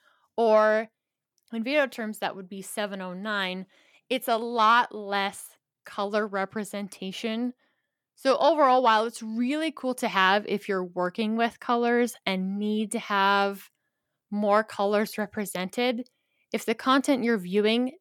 or in video terms that would be 709 it's a lot less color representation so, overall, while it's really cool to have if you're working with colors and need to have more colors represented, if the content you're viewing